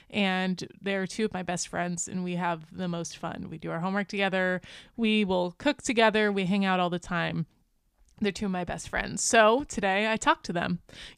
and they're two of my best friends and we have the most fun. We do our homework together. We will cook together, we hang out all the time. They're two of my best friends. So today I talk to them.